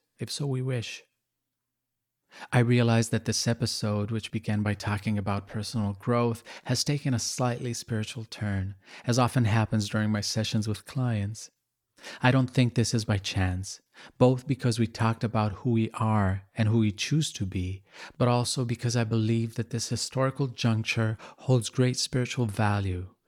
if so we wish. I realize that this episode, which began by talking about personal growth, has taken a slightly spiritual turn, as often happens during my sessions with clients. I don't think this is by chance, both because we talked about who we are and who we choose to be, but also because I believe that this historical juncture holds great spiritual value,